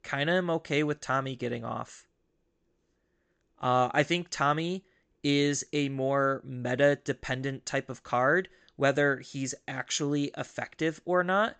kind of am okay with Tommy getting off. Uh I think Tommy is a more meta dependent type of card, whether he's actually effective or not.